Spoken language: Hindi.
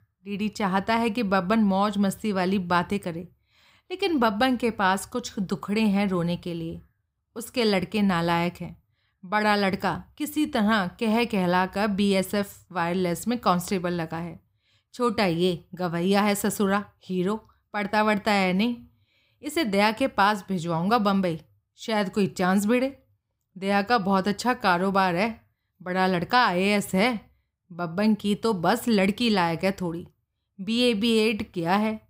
डीडी चाहता है कि बब्बन मौज मस्ती वाली बातें करे लेकिन बब्बन के पास कुछ दुखड़े हैं रोने के लिए उसके लड़के नालायक हैं बड़ा लड़का किसी तरह कह कहला कर बी वायरलेस में कॉन्स्टेबल लगा है छोटा ये गवैया है ससुरा हीरो पढ़ता बढ़ता है नहीं इसे दया के पास भिजवाऊंगा बम्बई शायद कोई चांस भिड़े दया का बहुत अच्छा कारोबार है बड़ा लड़का आई है बब्बन की तो बस लड़की लायक है थोड़ी बी ए बी एड है